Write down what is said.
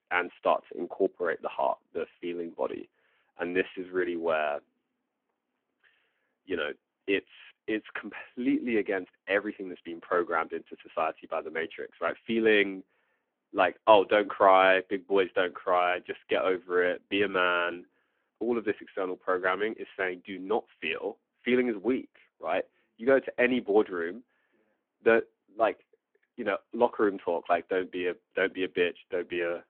and start to incorporate the heart the feeling body and this is really where you know it's it's completely against everything that's been programmed into society by the matrix right feeling like oh don't cry big boys don't cry just get over it be a man all of this external programming is saying do not feel feeling is weak right you go to any boardroom the like you know locker room talk like don't be a don't be a bitch don't be a